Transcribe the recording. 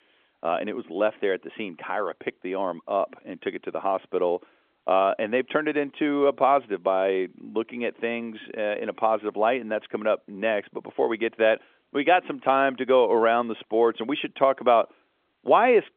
uh, and it was left there at the scene. Kyra picked the arm up and took it to the hospital. Uh, and they've turned it into a positive by looking at things uh, in a positive light. And that's coming up next. But before we get to that, we got some time to go around the sports and we should talk about why is